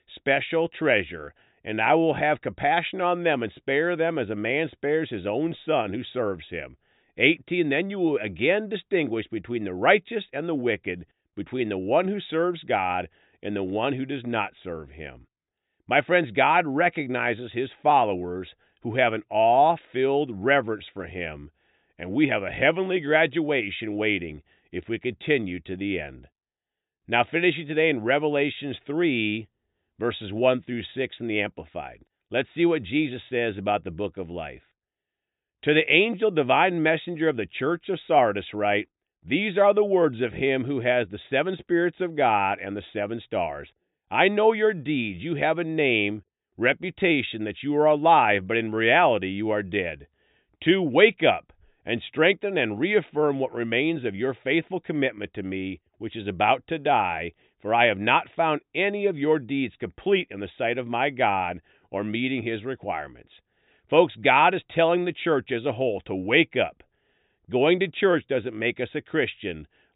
special treasure, and I will have compassion on them and spare them as a man spares his own son who serves him. 18 Then you will again distinguish between the righteous and the wicked, between the one who serves God and the one who does not serve him. My friends, God recognizes his followers who have an awe filled reverence for him. And we have a heavenly graduation waiting if we continue to the end. Now, finishing today in Revelations 3, verses 1 through 6 in the Amplified, let's see what Jesus says about the book of life. To the angel, divine messenger of the church of Sardis, write These are the words of him who has the seven spirits of God and the seven stars. I know your deeds. You have a name, reputation that you are alive, but in reality you are dead. To wake up. And strengthen and reaffirm what remains of your faithful commitment to me, which is about to die, for I have not found any of your deeds complete in the sight of my God or meeting his requirements. Folks, God is telling the church as a whole to wake up. Going to church doesn't make us a Christian,